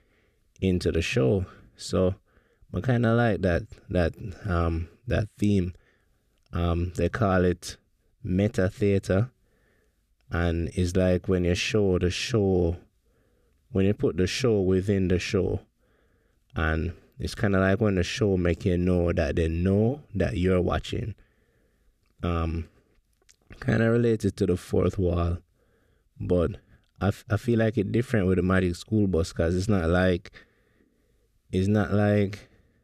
into the show so i kind of like that that um that theme um they call it meta theater and it's like when you show the show when you put the show within the show and it's kind of like when the show make you know that they know that you're watching um kind of related to the fourth wall but I, f- I feel like it's different with the Magic School Bus because it's not like. It's not like.